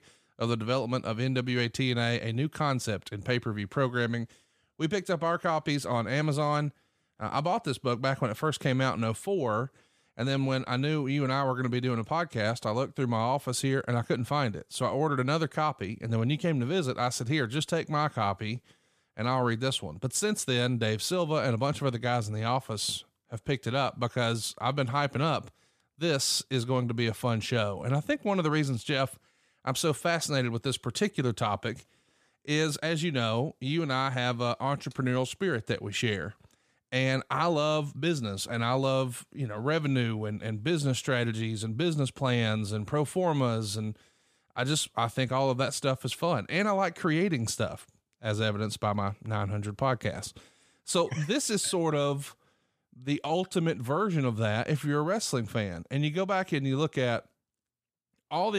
of the development of NWA TNA, a new concept in pay-per-view programming. We picked up our copies on Amazon. Uh, I bought this book back when it first came out in 04. And then, when I knew you and I were going to be doing a podcast, I looked through my office here and I couldn't find it. So I ordered another copy. And then, when you came to visit, I said, Here, just take my copy and I'll read this one. But since then, Dave Silva and a bunch of other guys in the office have picked it up because I've been hyping up. This is going to be a fun show. And I think one of the reasons, Jeff, I'm so fascinated with this particular topic is as you know, you and I have an entrepreneurial spirit that we share. And I love business and I love, you know, revenue and, and business strategies and business plans and pro formas. And I just, I think all of that stuff is fun. And I like creating stuff as evidenced by my 900 podcasts. So this is sort of the ultimate version of that. If you're a wrestling fan and you go back and you look at all